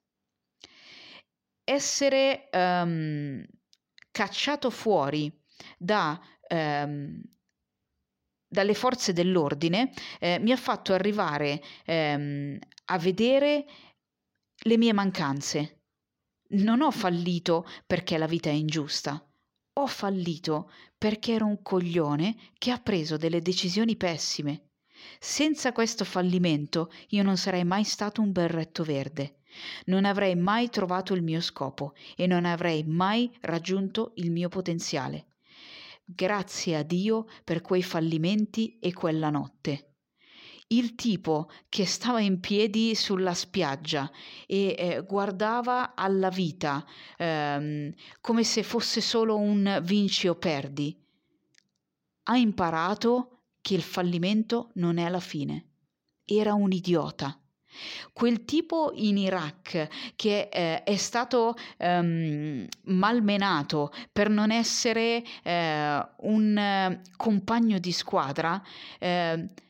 Essere ehm, cacciato fuori da ehm, dalle forze dell'ordine eh, mi ha fatto arrivare ehm, a vedere le mie mancanze. Non ho fallito perché la vita è ingiusta, ho fallito perché ero un coglione che ha preso delle decisioni pessime. Senza questo fallimento io non sarei mai stato un berretto verde, non avrei mai trovato il mio scopo e non avrei mai raggiunto il mio potenziale. Grazie a Dio per quei fallimenti e quella notte. Il tipo che stava in piedi sulla spiaggia e guardava alla vita ehm, come se fosse solo un vinci o perdi ha imparato che il fallimento non è la fine. Era un idiota Quel tipo in Iraq che eh, è stato ehm, malmenato per non essere eh, un compagno di squadra